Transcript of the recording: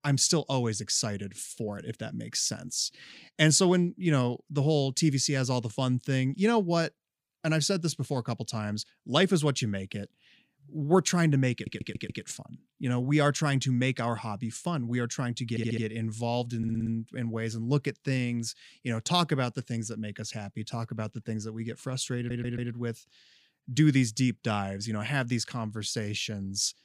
I'm still always excited for it if that makes sense. And so when, you know, the whole TVC has all the fun thing, you know what? And I've said this before a couple times, life is what you make it. We're trying to make it fun. You know, we are trying to make our hobby fun. We are trying to get involved in in ways and look at things, you know, talk about the things that make us happy, talk about the things that we get frustrated with, do these deep dives, you know, have these conversations.